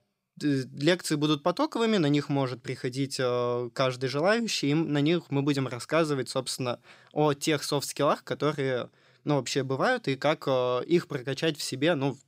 Лекции будут потоковыми, на них может приходить каждый желающий, и на них мы будем рассказывать, собственно, о тех софт-скиллах, которые ну, вообще бывают, и как их прокачать в себе, ну, в